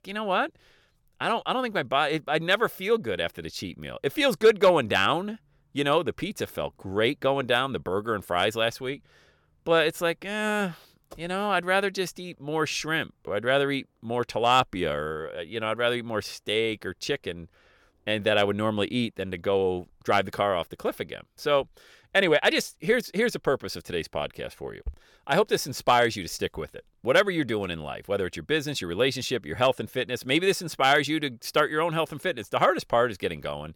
you know what i don't i don't think my body i never feel good after the cheap meal it feels good going down you know the pizza felt great going down the burger and fries last week but it's like uh eh. You know, I'd rather just eat more shrimp, or I'd rather eat more tilapia, or you know, I'd rather eat more steak or chicken, and that I would normally eat than to go drive the car off the cliff again. So. Anyway, I just here's here's the purpose of today's podcast for you. I hope this inspires you to stick with it. Whatever you're doing in life, whether it's your business, your relationship, your health and fitness, maybe this inspires you to start your own health and fitness. The hardest part is getting going.